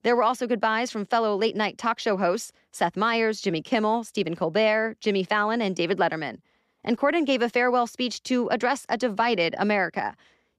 There were also goodbyes from fellow late night talk show hosts Seth Meyers, Jimmy Kimmel, Stephen Colbert, Jimmy Fallon, and David Letterman and corden gave a farewell speech to address a divided america